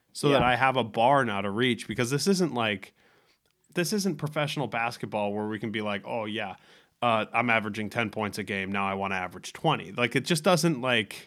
so yeah. that i have a bar not a reach because this isn't like this isn't professional basketball where we can be like, oh yeah, uh I'm averaging 10 points a game, now I want to average 20. Like it just doesn't like